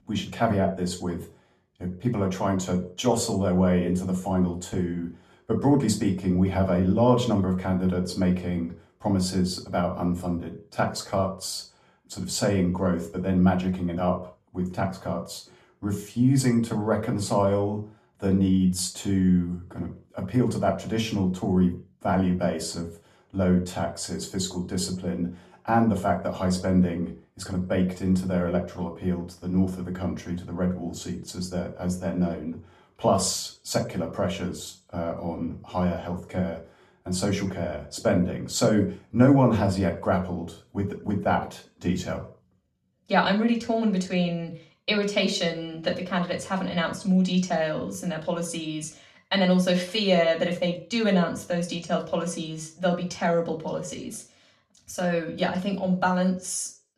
we should caveat this with you know, people are trying to jostle their way into the final two. But broadly speaking we have a large number of candidates making promises about unfunded tax cuts sort of saying growth but then magicking it up with tax cuts refusing to reconcile the needs to kind of appeal to that traditional Tory value base of low taxes fiscal discipline and the fact that high spending is kind of baked into their electoral appeal to the north of the country to the red wall seats as they as they're known plus secular pressures uh, on higher healthcare and social care spending. So no one has yet grappled with with that detail. Yeah, I'm really torn between irritation that the candidates haven't announced more details in their policies and then also fear that if they do announce those detailed policies they'll be terrible policies. So yeah, I think on balance